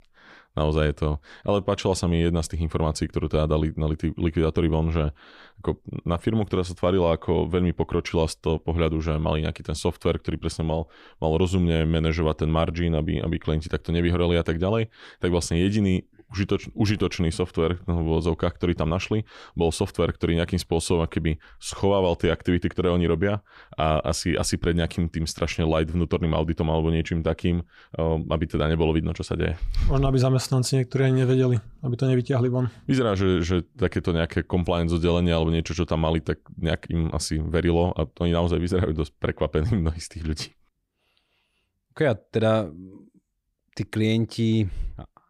naozaj je to... Ale páčila sa mi jedna z tých informácií, ktorú teda dali na likvidátori von, že ako na firmu, ktorá sa tvarila ako veľmi pokročila z toho pohľadu, že mali nejaký ten software, ktorý presne mal, mal rozumne manažovať ten margin, aby, aby klienti takto nevyhoreli a tak ďalej, tak vlastne jediný užitočný užitočný software, vozovkách, ktorý tam našli, bol software, ktorý nejakým spôsobom keby schovával tie aktivity, ktoré oni robia a asi, asi pred nejakým tým strašne light vnútorným auditom alebo niečím takým, aby teda nebolo vidno, čo sa deje. Možno aby zamestnanci niektorí ani nevedeli, aby to nevyťahli von. Vyzerá, že, že takéto nejaké compliance oddelenie alebo niečo, čo tam mali, tak nejak im asi verilo a oni naozaj vyzerajú dosť prekvapení mnohých z tých ľudí. Ok, a teda tí klienti,